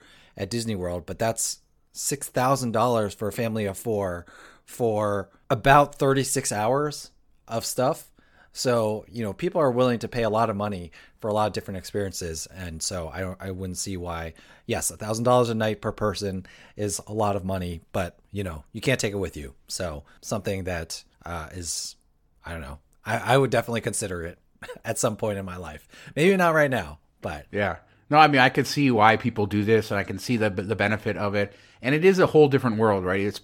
at Disney World, but that's six thousand dollars for a family of four for about thirty-six hours of stuff. So, you know, people are willing to pay a lot of money a lot of different experiences and so i I wouldn't see why yes a thousand dollars a night per person is a lot of money but you know you can't take it with you so something that uh, is i don't know I, I would definitely consider it at some point in my life maybe not right now but yeah no i mean i can see why people do this and i can see the, the benefit of it and it is a whole different world right it's